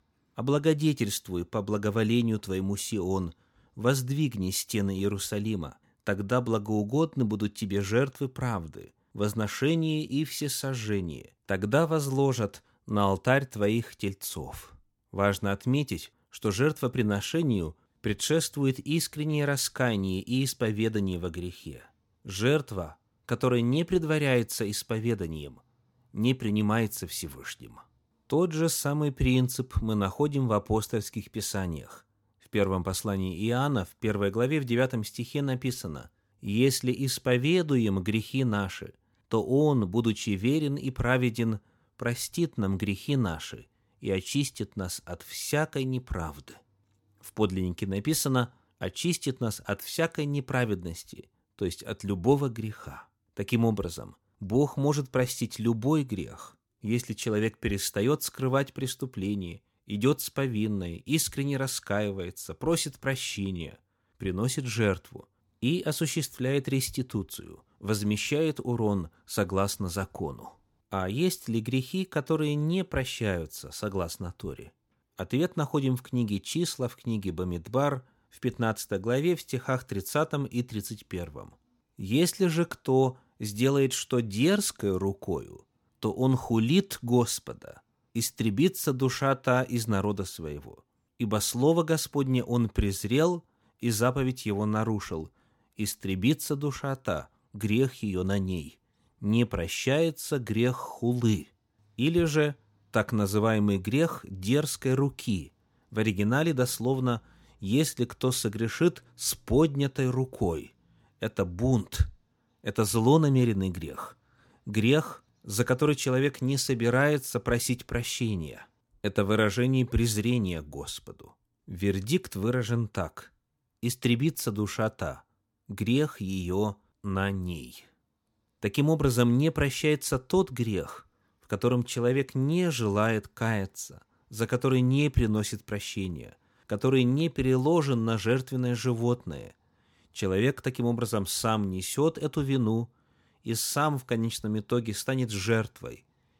Облагодетельствуй по благоволению твоему Сион, воздвигни стены Иерусалима, тогда благоугодны будут тебе жертвы правды, возношение и всесожжение, тогда возложат на алтарь твоих тельцов». Важно отметить, что жертвоприношению предшествует искреннее раскаяние и исповедание во грехе. Жертва, которая не предваряется исповеданием, не принимается Всевышним. Тот же самый принцип мы находим в апостольских писаниях. В первом послании Иоанна, в первой главе, в девятом стихе написано «Если исповедуем грехи наши, то Он, будучи верен и праведен, простит нам грехи наши и очистит нас от всякой неправды. В подлиннике написано «очистит нас от всякой неправедности», то есть от любого греха. Таким образом, Бог может простить любой грех, если человек перестает скрывать преступление, идет с повинной, искренне раскаивается, просит прощения, приносит жертву и осуществляет реституцию – возмещает урон согласно закону. А есть ли грехи, которые не прощаются согласно Торе? Ответ находим в книге «Числа», в книге «Бамидбар», в 15 главе, в стихах 30 и 31. «Если же кто сделает что дерзкое рукою, то он хулит Господа, истребится душа та из народа своего. Ибо слово Господне он презрел, и заповедь его нарушил, истребится душа та грех ее на ней. Не прощается грех хулы, или же так называемый грех дерзкой руки. В оригинале дословно «если кто согрешит с поднятой рукой». Это бунт, это злонамеренный грех, грех, за который человек не собирается просить прощения. Это выражение презрения Господу. Вердикт выражен так. Истребится душа та, грех ее на ней. Таким образом, не прощается тот грех, в котором человек не желает каяться, за который не приносит прощения, который не переложен на жертвенное животное. Человек, таким образом, сам несет эту вину и сам в конечном итоге станет жертвой